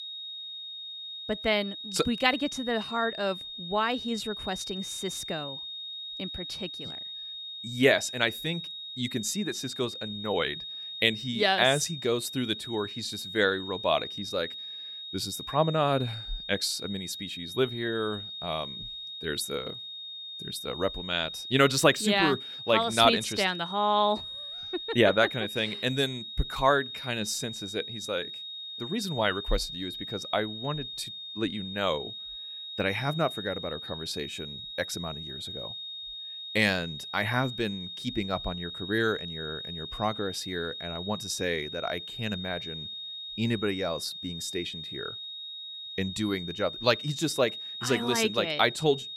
But then so, we gotta get to the heart of why he's requesting Cisco in particular. Yes, and I think you can see that Cisco's annoyed, and he yes. as he goes through the tour, he's just very robotic. He's like, This is the promenade. X of many species live here. Um, there's the, there's the replimat. you know, just like super yeah, like not interested down the hall. yeah. That kind of thing. And then Picard kind of senses it. He's like, the reason why I requested you is because I wanted to let you know that I have not forgot about our conversation X amount of years ago. And I have been keeping up on your career and your, and your progress here. And I want to say that I can't imagine anybody else being stationed here and doing the job. Like he's just like he's like, like listen, it. like I told you,